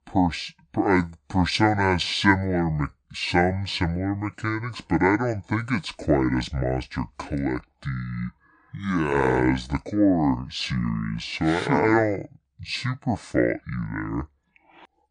Persona has similar me- some similar mechanics, but I don't think it's quite as monster collecty yeah. as the core series. So sure. I-, I don't super fault you there.